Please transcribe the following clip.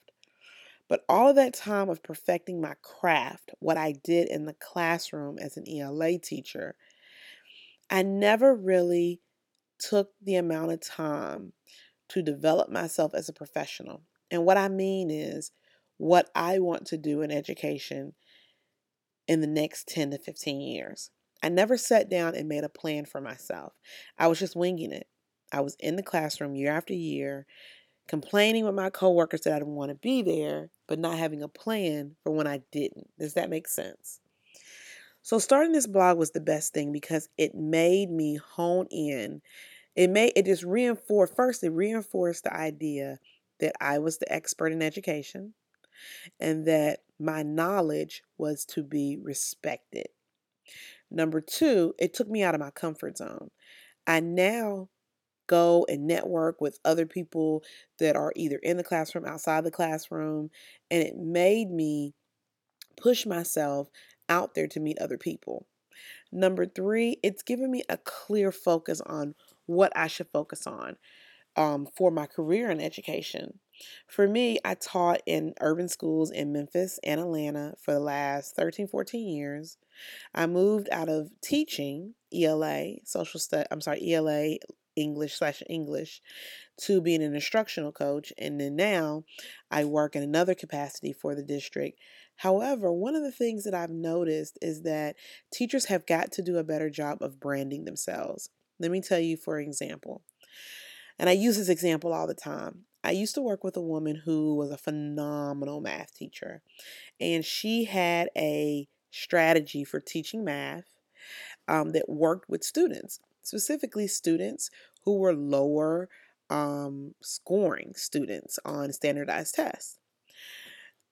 But all of that time of perfecting my craft, what I did in the classroom as an ELA teacher, I never really took the amount of time to develop myself as a professional. And what I mean is what I want to do in education in the next 10 to 15 years. I never sat down and made a plan for myself, I was just winging it. I was in the classroom year after year complaining with my co-workers that i didn't want to be there but not having a plan for when i didn't does that make sense so starting this blog was the best thing because it made me hone in it made it just reinforced first it reinforced the idea that i was the expert in education and that my knowledge was to be respected number two it took me out of my comfort zone i now Go and network with other people that are either in the classroom, outside the classroom, and it made me push myself out there to meet other people. Number three, it's given me a clear focus on what I should focus on um, for my career in education. For me, I taught in urban schools in Memphis and Atlanta for the last 13, 14 years. I moved out of teaching ELA, social stud, I'm sorry, ELA. English slash English to being an instructional coach. And then now I work in another capacity for the district. However, one of the things that I've noticed is that teachers have got to do a better job of branding themselves. Let me tell you, for example, and I use this example all the time. I used to work with a woman who was a phenomenal math teacher, and she had a strategy for teaching math um, that worked with students specifically students who were lower um, scoring students on standardized tests